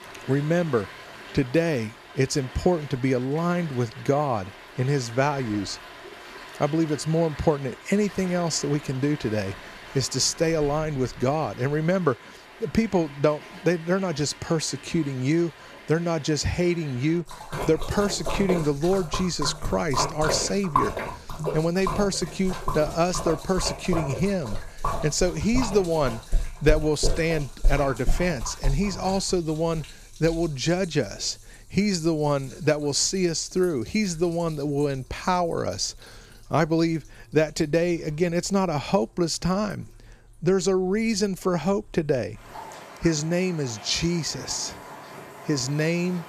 Remember, today it's important to be aligned with God and His values. I believe it's more important than anything else that we can do today is to stay aligned with God. And remember, the people don't, they, they're not just persecuting you, they're not just hating you. They're persecuting the Lord Jesus Christ, our Savior. And when they persecute us, they're persecuting Him. And so He's the one that will stand at our defense. And He's also the one that will judge us, He's the one that will see us through, He's the one that will empower us. I believe that today again it's not a hopeless time. There's a reason for hope today. His name is Jesus. His name